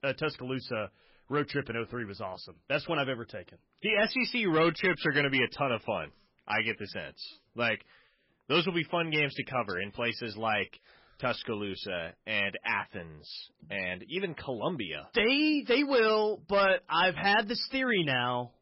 uh, tuscaloosa road trip in 03 was awesome Best one i've ever taken the sec road trips are going to be a ton of fun i get the sense like those will be fun games to cover in places like Tuscaloosa and Athens and even Columbia. They they will, but I've had this theory now